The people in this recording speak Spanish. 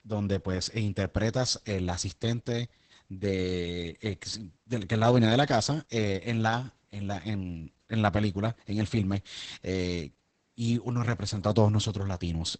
donde pues interpretas el asistente de, ex, de que es la dueña de la casa, eh, en la en. La, en en la película, en el filme eh, y uno representa a todos nosotros latinos